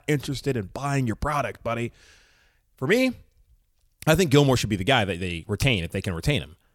interested in buying your product, buddy. For me. I think Gilmore should be the guy that they retain if they can retain him.